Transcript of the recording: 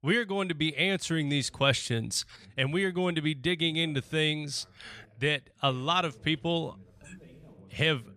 we are going to be answering these questions and we are going to be digging into things that a lot of people have